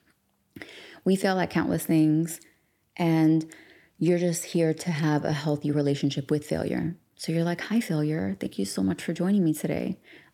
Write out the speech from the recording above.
We fail at countless things, and you're just here to have a healthy relationship with failure. So you're like, hi, failure. Thank you so much for joining me today.